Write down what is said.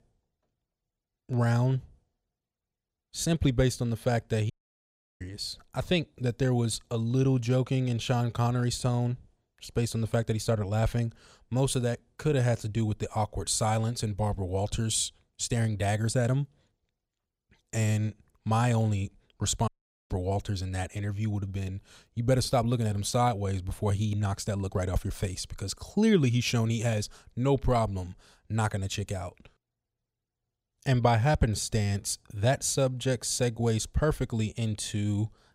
round. Simply based on the fact that he serious. I think that there was a little joking in Sean Connery's tone, just based on the fact that he started laughing. Most of that could have had to do with the awkward silence and Barbara Walters staring daggers at him. And my only response Barbara Walters in that interview would have been you better stop looking at him sideways before he knocks that look right off your face, because clearly he's shown he has no problem knocking a chick out. And by happenstance, that subject segues perfectly into